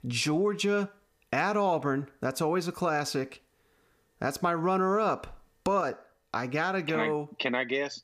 Georgia at Auburn. That's always a classic. That's my runner-up. But I gotta go. Can I, can I guess?